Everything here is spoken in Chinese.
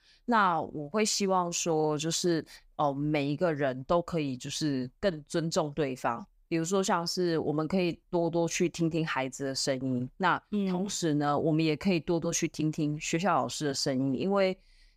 。那我会希望说，就是哦，每一个人都可以就是更尊重对方。比如说，像是我们可以多多去听听孩子的声音，那同时呢，嗯、我们也可以多多去听听学校老师的声音，因为。